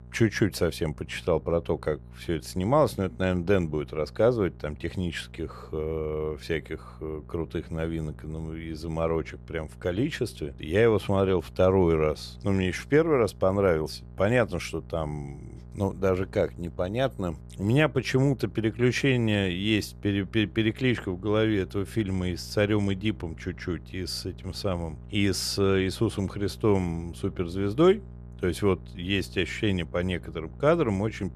чуть-чуть совсем почитал про то, как все это снималось, но это, наверное, Дэн будет рассказывать там технических э, всяких крутых новинок ну, и заморочек прям в количестве. Я его смотрел второй раз. Ну, мне еще в первый раз понравился. Понятно, что там, ну даже как, непонятно. У меня почему-то переключение есть. Пере- пере- перекличка в голове этого фильма и с Царем и Дипом чуть-чуть, и с этим самым, и с Иисусом Христом суперзвездой. То есть вот есть ощущение по некоторым кадрам